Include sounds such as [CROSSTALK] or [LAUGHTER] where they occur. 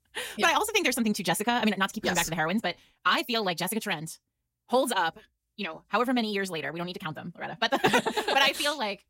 but I also think there's something to Jessica. I mean, not to keep going yes. back to the heroines, but I feel like Jessica Trent holds up. You know, however many years later, we don't need to count them, Loretta. But the [LAUGHS] [LAUGHS] but I feel like